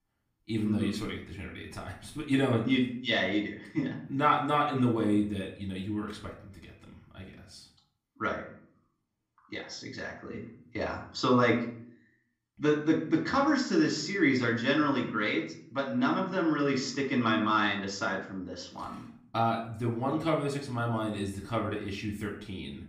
even mm-hmm. though you sort of get the Trinity at times. But you know you, Yeah, you do. Yeah. Not not in the way that you know you were expecting to get them, I guess. Right. Yes, exactly. Yeah. So like the the, the covers to this series are generally great, but none of them really stick in my mind aside from this one. Uh the one cover that sticks in my mind is the cover to issue thirteen,